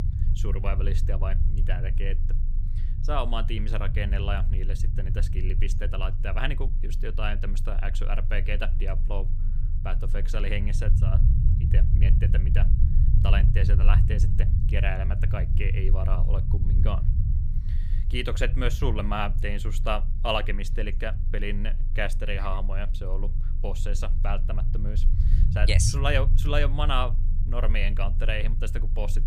survivalistia vai mitä tekee, että saa omaan tiiminsä rakennella ja niille sitten niitä skillipisteitä laittaa vähän niin kuin just jotain tämmöistä xrpg RPGtä, Diablo, Path of Exile hengessä, että saa itse miettiä, että mitä talentteja sieltä lähtee sitten keräilemättä, kaikkea ei varaa ole kumminkaan kiitokset myös sulle. Mä tein susta alkemisti, eli pelin kästerihahmoja. Se on ollut posseissa välttämättömyys. Sä et, yes. sulla, ei ole, sulla ei manaa normien kanttereihin, mutta sitten kun